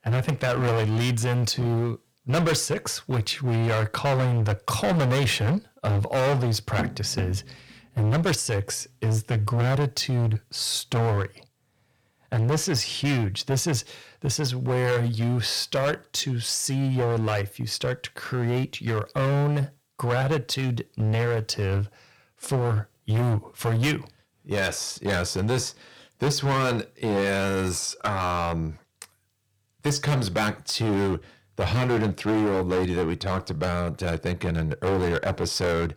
And I think that really leads into number six, which we are calling the culmination of all these practices. And number six is the gratitude story. And this is huge. this is this is where you start to see your life. you start to create your own gratitude narrative for you, for you. Yes, yes. and this this one is um, this comes back to the 103 year old lady that we talked about I think in an earlier episode